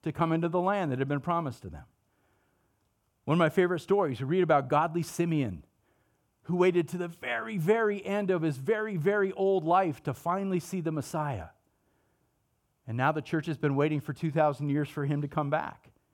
to come into the land that had been promised to them. One of my favorite stories, we read about godly Simeon who waited to the very, very end of his very, very old life to finally see the Messiah. And now the church has been waiting for 2,000 years for him to come back.